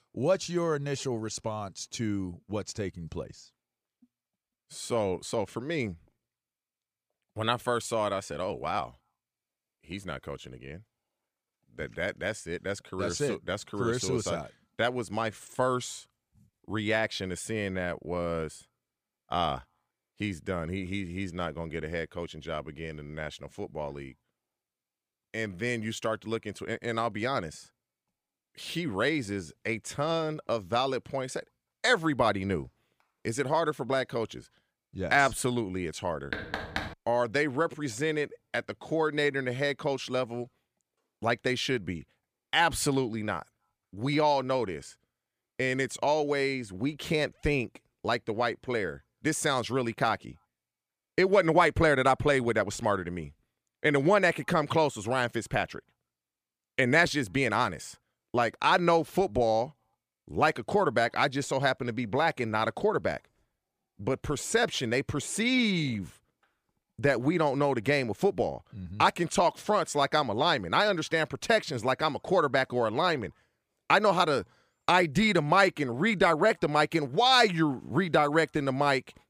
what's your initial response to what's taking place so so for me when i first saw it i said oh wow he's not coaching again that that that's it that's career suicide that's, that's career, career suicide, suicide that was my first reaction to seeing that was ah uh, he's done he, he, he's not going to get a head coaching job again in the national football league and then you start to look into and, and i'll be honest he raises a ton of valid points that everybody knew is it harder for black coaches yeah absolutely it's harder are they represented at the coordinator and the head coach level like they should be absolutely not we all know this. And it's always, we can't think like the white player. This sounds really cocky. It wasn't a white player that I played with that was smarter than me. And the one that could come close was Ryan Fitzpatrick. And that's just being honest. Like, I know football like a quarterback. I just so happen to be black and not a quarterback. But perception, they perceive that we don't know the game of football. Mm-hmm. I can talk fronts like I'm a lineman, I understand protections like I'm a quarterback or a lineman. I know how to ID the mic and redirect the mic and why you're redirecting the mic